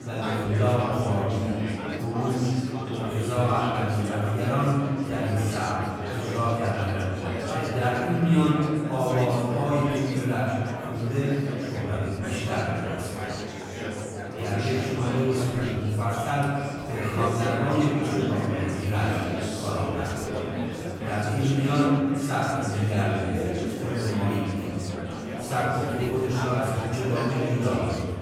ولی الله ترابی، گوگوش، مرتزا احمدی و دیگران در این سبک اجرا کردند که در این میان آوازهایی که ایرج خونده شهرت بیشتری به دست آورده. در یک شماره به صورت مفصل به خواندن‌های کوچه باقی ایرج خواهیم پرداخت. در این میان سبکی دیگر نیز خود نمایی میکنه. سبکی که خودش رو از کوچه باقی جدا میکنه.